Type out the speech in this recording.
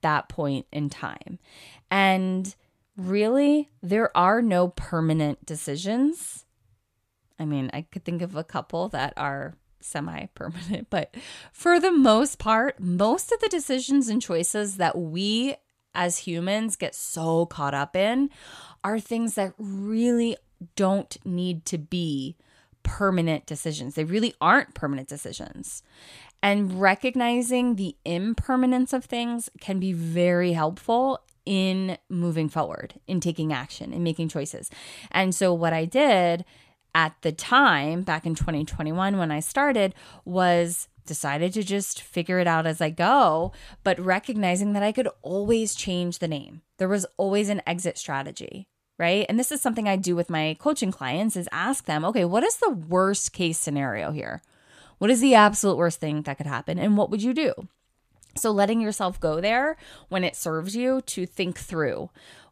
that point in time. And Really, there are no permanent decisions. I mean, I could think of a couple that are semi permanent, but for the most part, most of the decisions and choices that we as humans get so caught up in are things that really don't need to be permanent decisions. They really aren't permanent decisions. And recognizing the impermanence of things can be very helpful in moving forward, in taking action, in making choices. And so what I did at the time, back in 2021 when I started, was decided to just figure it out as I go, but recognizing that I could always change the name. There was always an exit strategy, right? And this is something I do with my coaching clients is ask them, "Okay, what is the worst-case scenario here? What is the absolute worst thing that could happen and what would you do?" So letting yourself go there when it serves you to think through